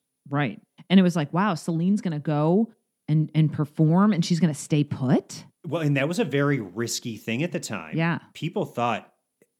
right and it was like wow Celine's going to go and and perform and she's going to stay put well and that was a very risky thing at the time yeah people thought